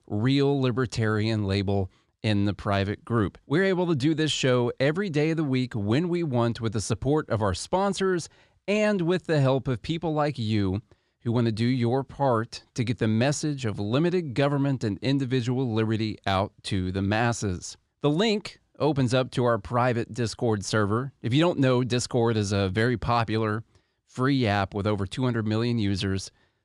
real libertarian label in the private group. We're able to do this show every day of the week when we want, with the support of our sponsors and with the help of people like you who want to do your part to get the message of limited government and individual liberty out to the masses. The link. Opens up to our private Discord server. If you don't know, Discord is a very popular, free app with over 200 million users.